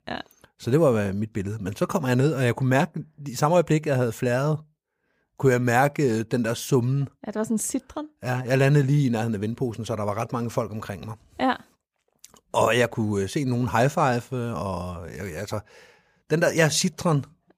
Ja. Så det var mit billede. Men så kom jeg ned, og jeg kunne mærke, i samme øjeblik, jeg havde flæret, kunne jeg mærke den der summen. Ja, det var sådan en citron. Ja, jeg landede lige i nærheden af vindposen, så der var ret mange folk omkring mig. Ja. Og jeg kunne se nogen high-five, og jeg, altså, den der, ja, citron,